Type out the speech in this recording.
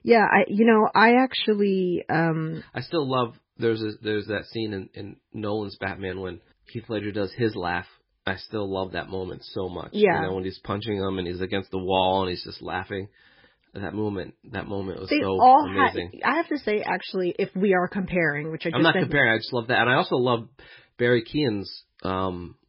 yeah I you know I actually um... I still love there's a there's that scene in, in Nolan's Batman when Keith Ledger does his laugh. I still love that moment so much yeah you know, when he's punching him and he's against the wall and he's just laughing. That moment, that moment was they so all amazing. Ha- I have to say, actually, if we are comparing, which I just I'm just i not said- comparing, I just love that, and I also love Barry Keen's, um